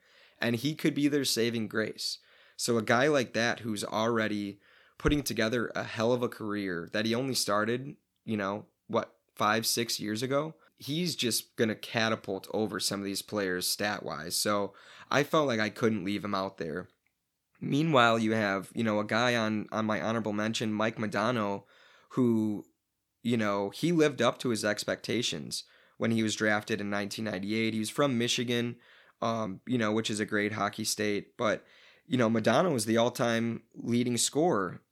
and he could be their saving grace so a guy like that who's already putting together a hell of a career that he only started you know what five six years ago he's just gonna catapult over some of these players stat-wise so i felt like i couldn't leave him out there meanwhile you have you know a guy on on my honorable mention mike madonna who you know he lived up to his expectations when he was drafted in 1998 he was from michigan You know, which is a great hockey state. But, you know, Madonna was the all time leading scorer